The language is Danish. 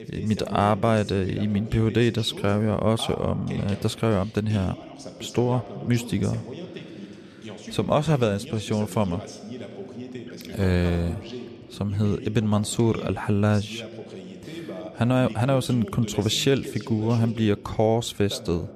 I mit arbejde i min PhD, der skrev jeg også om, der skriver om den her store mystikere, som også har været inspiration for mig, øh, som hed Ibn Mansur al halaj Han er jo, han er jo sådan en kontroversiel figur, han bliver korsfæstet